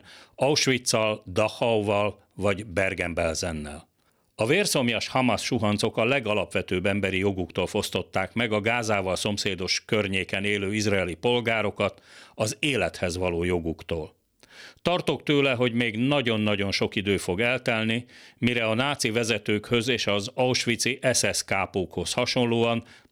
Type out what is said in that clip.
Auschwitz-szal, dachau vagy Bergen-Belsennel. A vérszomjas Hamas suhancok a legalapvetőbb emberi joguktól fosztották meg a Gázával szomszédos környéken élő izraeli polgárokat az élethez való joguktól. Tartok tőle, hogy még nagyon-nagyon sok idő fog eltelni, mire a náci vezetőkhöz és az ausvici SS kápókhoz hasonlóan